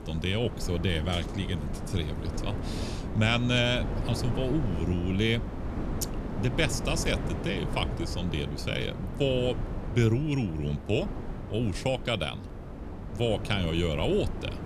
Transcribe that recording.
om det också. Och Det är verkligen inte trevligt va. Men eh, alltså var orolig. Det bästa sättet är ju faktiskt som det du säger. Vad beror oron på? Vad orsakar den? Vad kan jag göra åt det?